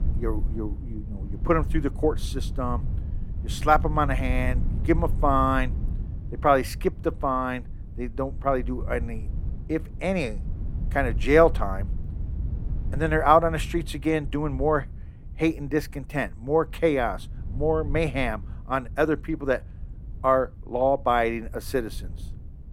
you're, you're, you you know, you you put them through the court system, you slap them on the hand, you give them a fine. They probably skip the fine." They don't probably do any, if any, kind of jail time. And then they're out on the streets again doing more hate and discontent, more chaos, more mayhem on other people that are law abiding citizens.